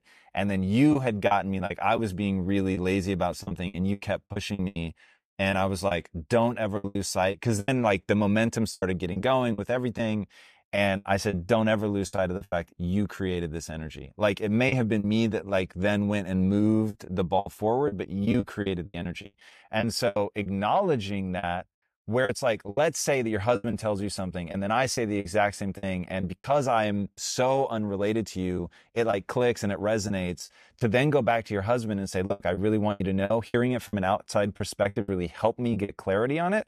And then you had gotten me, like, I was being really lazy about something and you kept pushing me. And I was like, don't ever lose sight. Cause then, like, the momentum started getting going with everything. And I said, don't ever lose sight of the fact you created this energy. Like it may have been me that like then went and moved the ball forward, but you created the energy. And so acknowledging that where it's like, let's say that your husband tells you something and then I say the exact same thing. And because I am so unrelated to you, it like clicks and it resonates to then go back to your husband and say, look, I really want you to know hearing it from an outside perspective really helped me get clarity on it,